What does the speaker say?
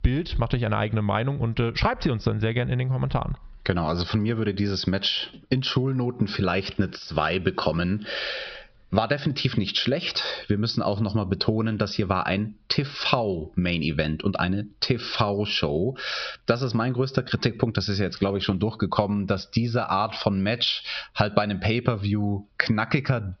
Bild, macht euch eine eigene Meinung und äh, schreibt sie uns dann sehr gerne in den Kommentaren. Genau, also von mir würde dieses Match in Schulnoten vielleicht eine 2 bekommen war definitiv nicht schlecht. Wir müssen auch noch mal betonen, dass hier war ein TV Main Event und eine TV Show. Das ist mein größter Kritikpunkt. Das ist jetzt glaube ich schon durchgekommen, dass diese Art von Match halt bei einem Pay Per View knackiger